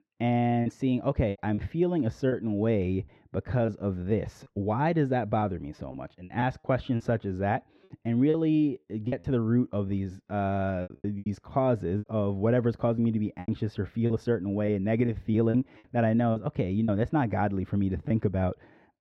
and seeing okay i'm feeling a certain way because of this why does that bother me so much and ask questions such as that and really get to the root of these uh these causes of whatever's causing me to be anxious or feel a certain way a negative feeling that i know is okay you know that's not godly for me to think about